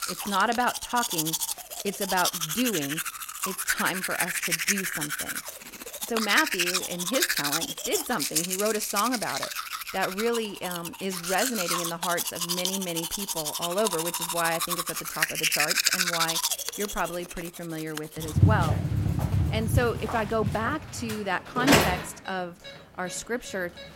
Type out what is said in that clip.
it's not about talking it's about doing it's time for us to do something so matthew in his talent did something he wrote a song about it that really um, is resonating in the hearts of many many people all over which is why i think it's at the top of the charts and why you're probably pretty familiar with it as well and so if i go back to that context of our scripture